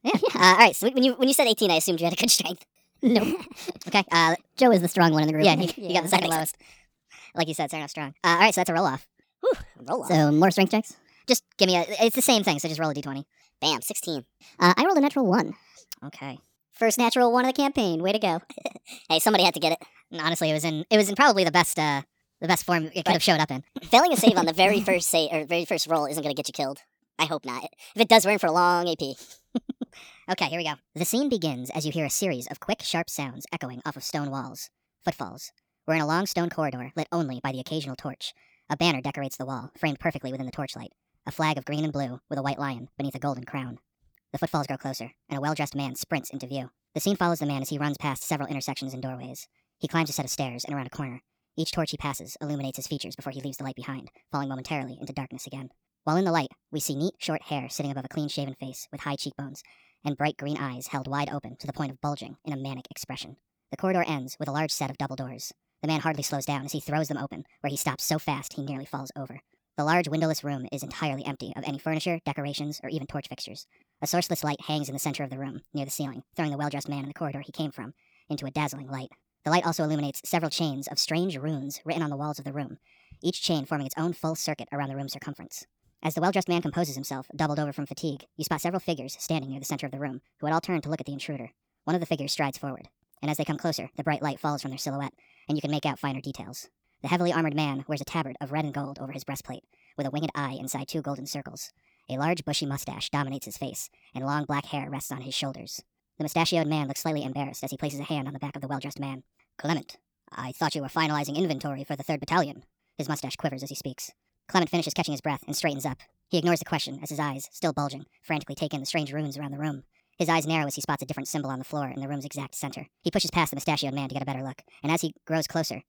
Yeah. yeah. Uh, all right. So when you, when you said eighteen, I assumed you had a good strength. No. Nope. okay. Uh, Joe is the strong one in the group. Yeah. He, yeah. You got the second lowest. Sense. Like you said, fair enough. Strong. Uh, all right. So that's a roll off. Whew. Roll off. So more strength checks. Just give me a. It's the same thing. So just roll a d twenty. Bam. Sixteen. Uh, I rolled a natural one. Okay, first natural one of the campaign. Way to go! hey, somebody had to get it. And honestly, it was in it was in probably the best uh, the best form it could right. have showed up in. Failing a save on the very first save or very first roll isn't going to get you killed. I hope not. If it does, we're in for a long AP. okay, here we go. The scene begins as you hear a series of quick, sharp sounds echoing off of stone walls, footfalls. We're in a long stone corridor lit only by the occasional torch. A banner decorates the wall, framed perfectly within the torchlight. A flag of green and blue with a white lion beneath a golden crown. The footfalls grow closer, and a well dressed man sprints into view. The scene follows the man as he runs past several intersections and doorways. He climbs a set of stairs and around a corner. Each torch he passes illuminates his features before he leaves the light behind, falling momentarily into darkness again while in the light we see neat short hair sitting above a clean-shaven face with high cheekbones and bright green eyes held wide open to the point of bulging in a manic expression the corridor ends with a large set of double doors the man hardly slows down as he throws them open where he stops so fast he nearly falls over the large windowless room is entirely empty of any furniture decorations or even torch fixtures a sourceless light hangs in the center of the room, near the ceiling, throwing the well-dressed man in the corridor he came from, into a dazzling light. The light also illuminates several chains of strange runes written on the walls of the room, each chain forming its own full circuit around the room’s circumference. As the well-dressed man composes himself, doubled over from fatigue, you spot several figures standing near the center of the room, who had all turned to look at the intruder. One of the figures strides forward. And as they come closer, the bright light falls from their silhouette, and you can make out finer details. The heavily armored man wears a tabard of red and gold over his breastplate, with a winged eye inside two golden circles. A large bushy moustache dominates his face, and long black hair rests on his shoulders. The mustachioed man looks slightly embarrassed as he places a hand on the back of the well dressed man. Clement, I thought you were finalizing inventory for the third battalion. His mustache quivers as he speaks. Clement finishes catching his breath and straightens up. He ignores the question as his eyes, still bulging, frantically take in the strange runes around the room. His eyes narrow as he spots a different symbol on the floor in the room's exact center. He pushes past the mustachioed man to get a better look, and as he grows closer,